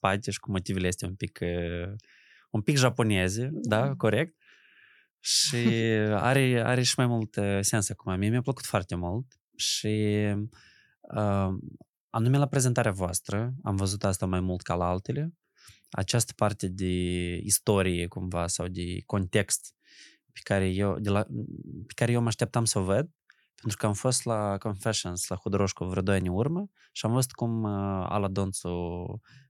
și cu motivele este un pic, un pic japoneze, da. da? Corect? Și are, are și mai mult sens acum. Mie mi-a plăcut foarte mult și... Um, Anume la prezentarea voastră, am văzut asta mai mult ca la altele, această parte de istorie cumva sau de context pe care eu, de la, pe care eu mă așteptam să o văd, pentru că am fost la Confessions la Hudroșcu vreo doi ani urmă și am văzut cum Aladonțul